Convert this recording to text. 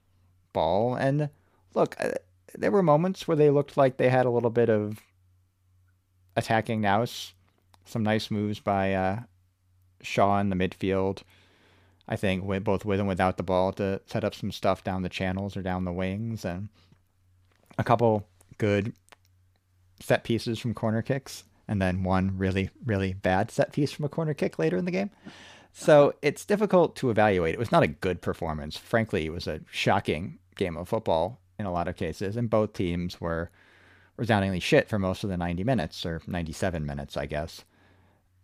ball, and look, there were moments where they looked like they had a little bit of attacking nous, some nice moves by. Uh, Shaw in the midfield, I think, with, both with and without the ball to set up some stuff down the channels or down the wings, and a couple good set pieces from corner kicks, and then one really, really bad set piece from a corner kick later in the game. So it's difficult to evaluate. It was not a good performance. Frankly, it was a shocking game of football in a lot of cases, and both teams were resoundingly shit for most of the 90 minutes or 97 minutes, I guess